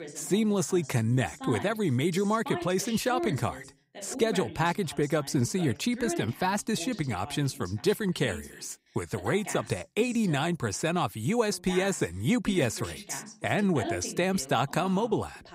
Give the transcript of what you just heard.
seamlessly connect with every major marketplace and shopping cart. Schedule package pickups and see your cheapest and fastest shipping options from different carriers with rates up to 89% off USPS and UPS rates. And with the stamps.com mobile app,